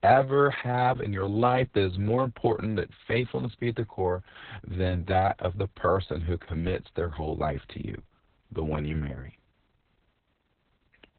ever have in your life that is more important that faithfulness be at the core than that of the person who commits their whole life to you. The one you marry.